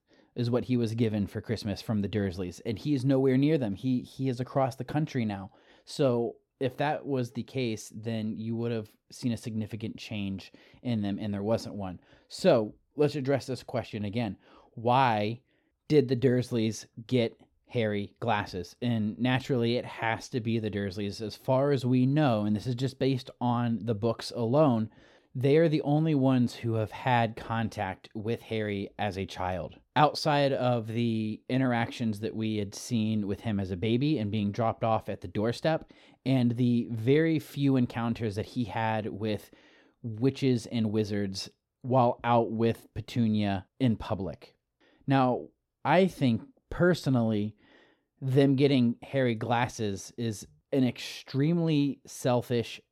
is what he was given for Christmas from the Dursleys and he is nowhere near them. He he is across the country now. So if that was the case then you would have seen a significant change in them and there wasn't one. So let's address this question again. Why did the Dursleys get Harry glasses. And naturally, it has to be the Dursleys. As far as we know, and this is just based on the books alone, they are the only ones who have had contact with Harry as a child. Outside of the interactions that we had seen with him as a baby and being dropped off at the doorstep, and the very few encounters that he had with witches and wizards while out with Petunia in public. Now, I think. Personally, them getting hairy glasses is an extremely selfish